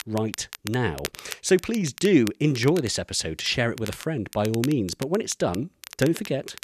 right now. So please do enjoy this episode, share it with a friend by all means. But when it's done, don't forget